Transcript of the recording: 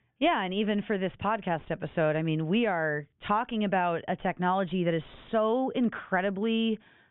Yeah. And even for this podcast episode, I mean, we are talking about a technology that is so incredibly